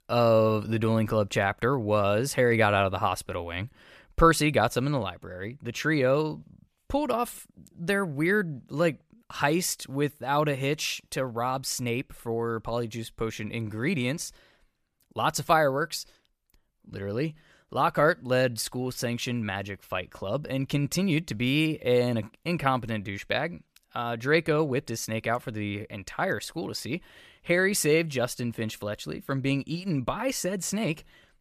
of the dueling club chapter was Harry got out of the hospital wing. Percy got some in the library. The trio pulled off their weird, like, heist without a hitch to rob Snape for polyjuice potion ingredients. Lots of fireworks, literally. Lockhart led school sanctioned magic fight club and continued to be an incompetent douchebag. Uh, Draco whipped his snake out for the entire school to see. Harry saved Justin Finch Fletchley from being eaten by said snake.